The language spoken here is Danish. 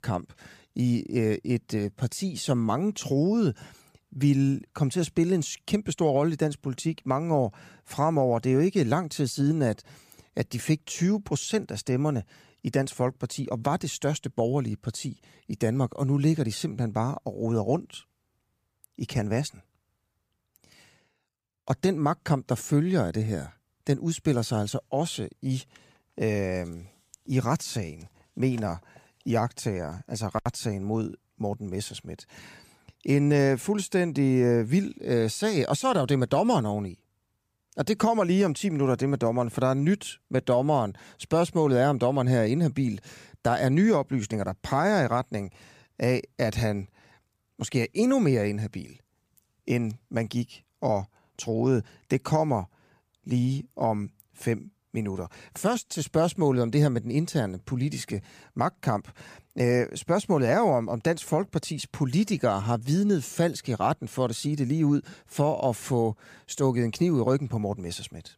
i et parti, som mange troede ville komme til at spille en kæmpestor rolle i dansk politik mange år fremover. Det er jo ikke lang tid siden, at at de fik 20% af stemmerne i Dansk Folkeparti, og var det største borgerlige parti i Danmark. Og nu ligger de simpelthen bare og ruder rundt i kanvassen. Og den magtkamp, der følger af det her, den udspiller sig altså også i, øh, i retssagen, mener jagttager, altså retssagen mod Morten Messerschmidt. En øh, fuldstændig øh, vild øh, sag. Og så er der jo det med dommeren oveni. Og det kommer lige om 10 minutter, det med dommeren, for der er nyt med dommeren. Spørgsmålet er, om dommeren her er inhabil. Der er nye oplysninger, der peger i retning af, at han måske er endnu mere inhabil, end man gik og troede. Det kommer lige om 5 minutter. Først til spørgsmålet om det her med den interne politiske magtkamp. Spørgsmålet er jo, om, om Dansk Folkeparti's politikere har vidnet falsk i retten, for at sige det lige ud, for at få stukket en kniv i ryggen på Morten Messerschmidt.